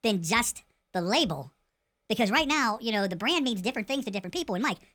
than just the label because right now, you know, the brand means different things to different people and Mike,